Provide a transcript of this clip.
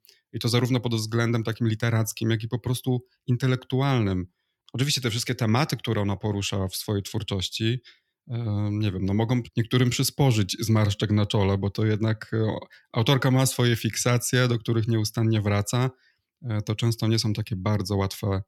i to zarówno pod względem takim literackim, jak i po prostu intelektualnym. Oczywiście te wszystkie tematy, które ona porusza w swojej twórczości, y, nie wiem, no mogą niektórym przysporzyć zmarszczek na czole, bo to jednak y, autorka ma swoje fiksacje, do których nieustannie wraca. To często nie są takie bardzo łatwe